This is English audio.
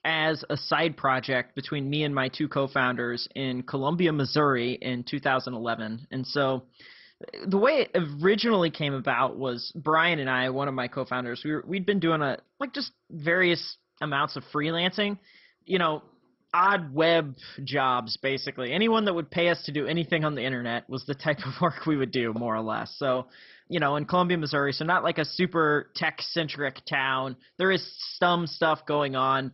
as a side project between me and my two co-founders in Columbia, Missouri, in 2011, and so the way it originally came about was brian and i one of my co-founders we were, we'd been doing a like just various amounts of freelancing you know odd web jobs basically anyone that would pay us to do anything on the internet was the type of work we would do more or less so you know in columbia missouri so not like a super tech centric town there is some stuff going on